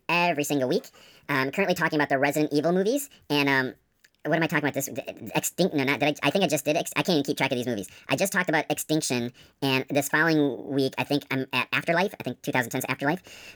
every single week i'm currently talking about the resident evil movies and um, what am I talking about this the extinct no not that I I think I just did ext- I can't even keep track of these movies. I just talked about extinction and this following week I think I'm at afterlife I think 2010's afterlife.